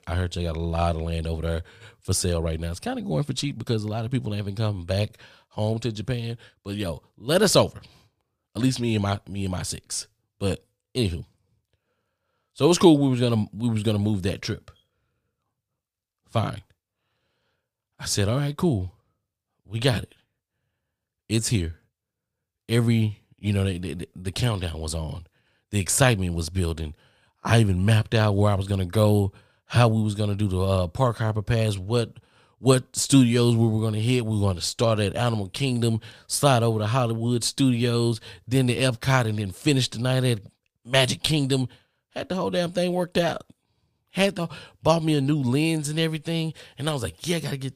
I heard you got a lot of land over there for sale right now. It's kind of going for cheap because a lot of people haven't come back home to Japan. But yo, let us over. At least me and my me and my six. But anywho, so it was cool. We was gonna we was gonna move that trip. Fine. I said, all right, cool. We got it. It's here. Every you know the, the, the countdown was on. The excitement was building. I even mapped out where I was going to go, how we was going to do the uh, Park Hopper Pass, what, what studios we were going to hit. We were going to start at Animal Kingdom, slide over to Hollywood Studios, then the Epcot, and then finish the night at Magic Kingdom. Had the whole damn thing worked out had though bought me a new lens and everything and I was like, yeah, I gotta get